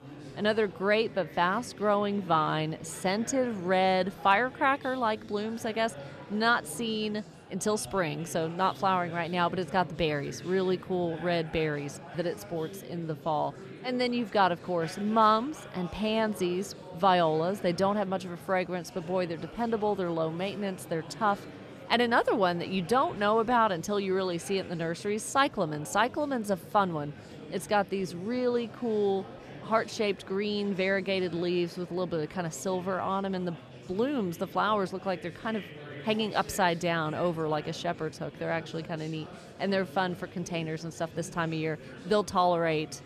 another great but fast growing vine scented red firecracker like blooms i guess not seen until spring so not flowering right now but it's got the berries really cool red berries that it sports in the fall and then you've got of course mums and pansies violas they don't have much of a fragrance but boy they're dependable they're low maintenance they're tough and another one that you don't know about until you really see it in the nursery cyclamen cyclamen's a fun one it's got these really cool Heart shaped green variegated leaves with a little bit of kind of silver on them. And the blooms, the flowers look like they're kind of hanging upside down over like a shepherd's hook. They're actually kind of neat. And they're fun for containers and stuff this time of year. They'll tolerate